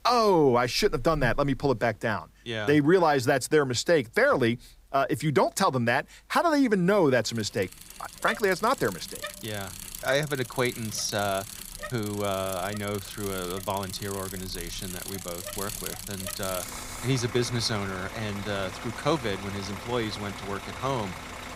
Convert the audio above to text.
"Oh, I shouldn't have done that. Let me pull it back down." Yeah. They realize that's their mistake. Fairly, uh, if you don't tell them that, how do they even know that's a mistake? Frankly, that's not their mistake. Yeah. I have an acquaintance. Uh who uh, I know through a, a volunteer organization that we both work with, and uh, and he's a business owner. And uh, through COVID, when his employees went to work at home,